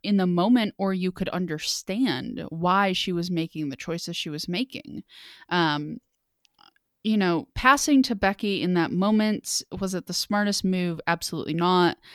in the moment, or you could understand why she was making the choices she was making. Um, you know, passing to Becky in that moment, was it the smartest move? Absolutely not.